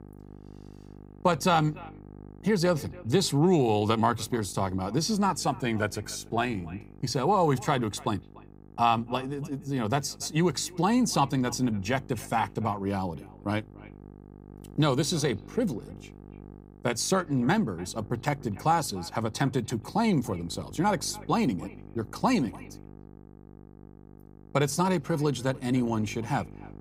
But um, here's the other thing: this rule that Marcus Spears is talking about, this is not something that's explained. He said, "Well, we've tried to explain." Um, like you know, that's you explain something that's an objective fact about reality, right? No, this is a privilege that certain members of protected classes have attempted to claim for themselves. You're not explaining it, you're claiming it. But it's not a privilege that anyone should have.